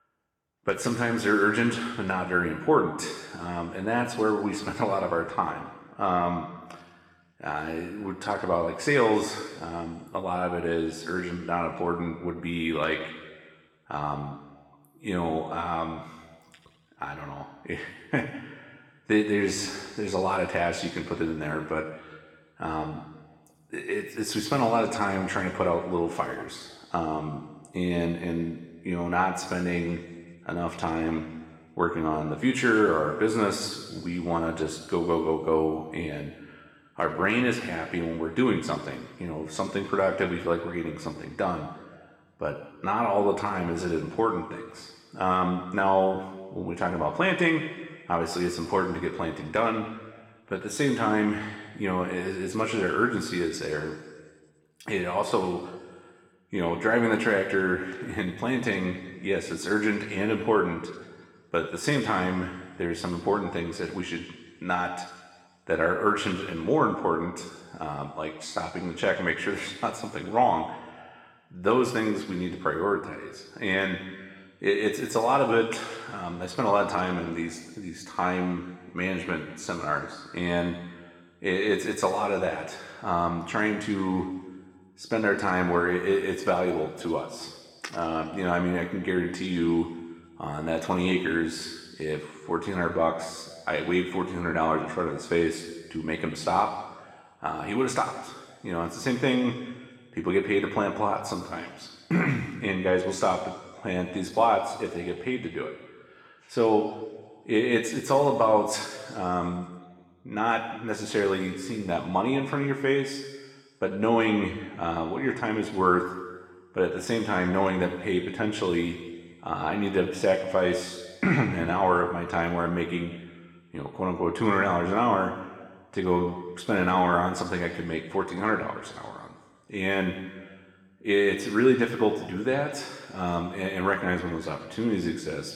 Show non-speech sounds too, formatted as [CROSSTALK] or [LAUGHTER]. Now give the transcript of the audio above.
But sometimes they're urgent but not very important. Um, and that's where we spend a lot of our time. Um, I would talk about like sales. Um, a lot of it is urgent but not important, would be like, um, you know, um, I don't know. [LAUGHS] there's there's a lot of tasks you can put it in there but um, it's, it's we spend a lot of time trying to put out little fires um, and and you know not spending enough time working on the future or our business we want to just go go go go and our brain is happy when we're doing something you know something productive we feel like we're getting something done but not all the time is it important things um, Now when we're talking about planting, Obviously, it's important to get planting done, but at the same time, you know, as, as much as our urgency is there, it also, you know, driving the tractor and planting, yes, it's urgent and important, but at the same time, there's some important things that we should not, that are urgent and more important, um, like stopping the check and make sure there's not something wrong. Those things we need to prioritize. And it's, it's a lot of it. Um, I spent a lot of time in these, these time management seminars and it's, it's a lot of that. Um, trying to spend our time where it, it's valuable to us. Uh, you know, I mean, I can guarantee you on that 20 acres, if 1400 bucks, I weighed $1,400 in front of his face to make him stop. Uh, he would have stopped, you know, it's the same thing. People get paid to plant plots sometimes [CLEARS THROAT] and guys will stop to Plant these plots if they get paid to do it. So it's it's all about um, not necessarily seeing that money in front of your face, but knowing uh, what your time is worth. But at the same time, knowing that pay potentially, uh, I need to sacrifice [CLEARS THROAT] an hour of my time where I'm making you know quote unquote two hundred dollars an hour to go spend an hour on something I could make fourteen hundred dollars an hour on and. It's really difficult to do that um, and, and recognize when those opportunities exist.